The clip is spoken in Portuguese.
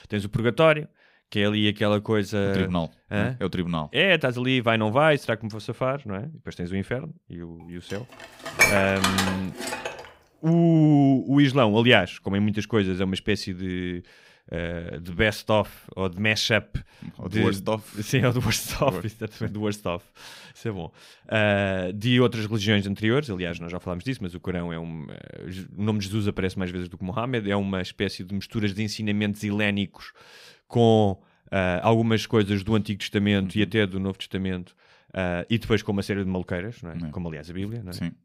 Tens o purgatório. Que é ali aquela coisa. O tribunal. Hã? É o tribunal. É, estás ali, vai ou não vai, será que me vou safar, não é? E depois tens o inferno e o, e o céu. Um, o, o Islão, aliás, como em muitas coisas, é uma espécie de, uh, de best-of ou de mash-up. Ou de, de... worst-of. Sim, ou de worst off, isso é worst-of. Isso é bom. Uh, de outras religiões anteriores, aliás, nós já falámos disso, mas o Corão é um. O nome de Jesus aparece mais vezes do que Mohammed, é uma espécie de misturas de ensinamentos helénicos com uh, algumas coisas do Antigo Testamento hum. e até do Novo Testamento, uh, e depois com uma série de maloqueiras, é? hum. como aliás a Bíblia. Não Sim. É? Sim.